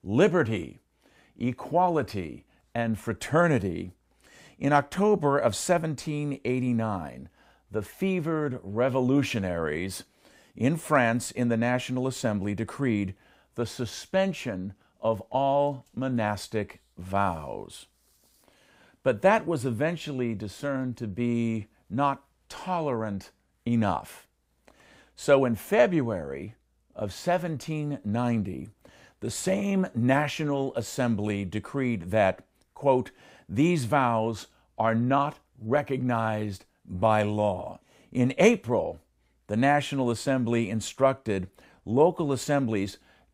liberty, equality, and fraternity, in October of 1789, the fevered revolutionaries in France in the National Assembly decreed the suspension of all monastic vows. But that was eventually discerned to be not tolerant enough. So in February of 1790, the same National Assembly decreed that, quote, these vows are not recognized by law. In April, the National Assembly instructed local assemblies